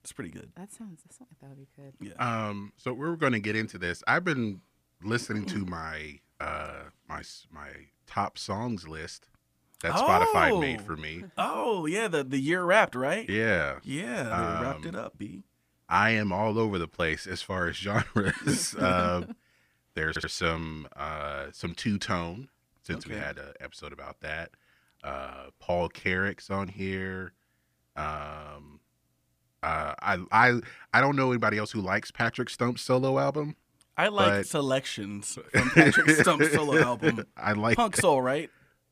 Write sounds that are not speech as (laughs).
pretty good. That sounds, that sounds like that would be good. Yeah. Um. So we we're going to get into this. I've been listening to my uh my my top songs list. That Spotify oh. made for me. Oh yeah, the the year wrapped right. Yeah, yeah, they um, wrapped it up. B. I am all over the place as far as genres. (laughs) uh, there's some uh, some two tone since okay. we had an episode about that. Uh, Paul Carrick's on here. Um, uh, I I I don't know anybody else who likes Patrick Stump's solo album. I like but... selections from Patrick (laughs) Stump's solo album. I like punk that. soul, right?